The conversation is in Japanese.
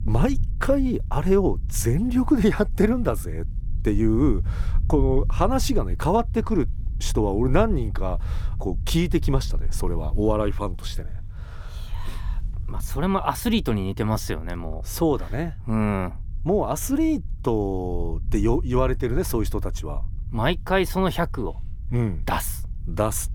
毎回あれを全力でやってるんだぜ」っていうこの話がね変わってくる人は俺何人かこう聞いてきましたねそれはお笑いファンとしてね、まあ、それもアスリートに似てますよねもうそうだねうんもうアスリートってよ言われてるねそういう人たちは毎回その100を、うん、出す出す